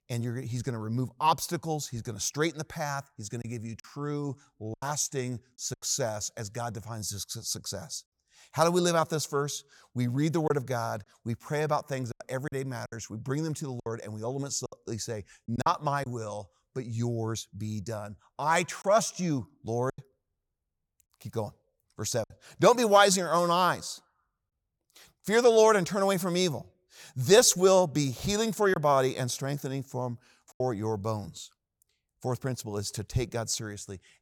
and you're, he's going to remove obstacles he's going to straighten the path he's going to give you true lasting success as god defines success how do we live out this verse we read the word of god we pray about things about everyday matters we bring them to the lord and we ultimately say not my will but yours be done i trust you lord keep going Verse seven, don't be wise in your own eyes. Fear the Lord and turn away from evil. This will be healing for your body and strengthening from, for your bones. Fourth principle is to take God seriously